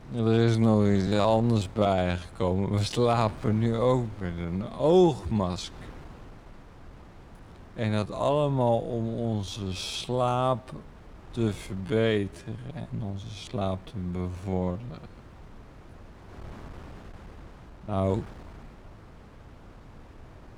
uh, er is nog iets anders bijgekomen. We slapen nu ook met een oogmasker. En dat allemaal om onze slaap te verbeteren en onze slaap te bevorderen. Nou,